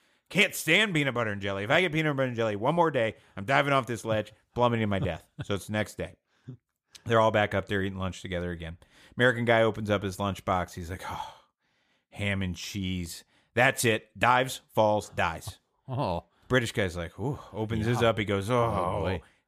Can't stand peanut butter and jelly. If I get peanut butter and jelly one more day, I'm diving off this ledge, plumbing to my death. So it's the next day. They're all back up there eating lunch together again. American guy opens up his lunch box. He's like, oh, ham and cheese. That's it. Dives, falls, dies. Oh, British guy's like, Ooh, opens yeah. his up. He goes, oh, oh